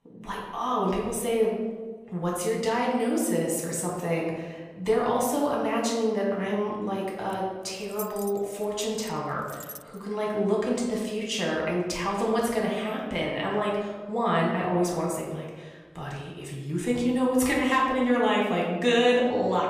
like oh when people say what's your diagnosis or something they're also imagining that i'm like a terrible fortune teller who can like look into the future and tell them what's going to happen and like one i always want to say like buddy if you think you know what's going to happen in your life like good